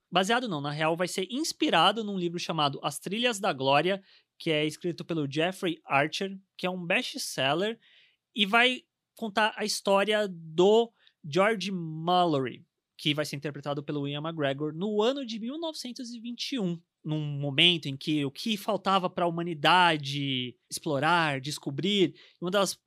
Baseado não, na real vai ser inspirado num livro chamado As Trilhas da Glória. Que é escrito pelo Jeffrey Archer. Que é um best-seller. E vai contar a história do... George Mallory, que vai ser interpretado pelo William Mcgregor, no ano de 1921, num momento em que o que faltava para a humanidade explorar, descobrir, uma das,